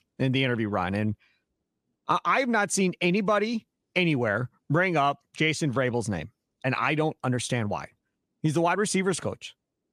in the interview run. And I've not seen anybody anywhere bring up Jason Vrabel's name. And I don't understand why. He's the wide receiver's coach.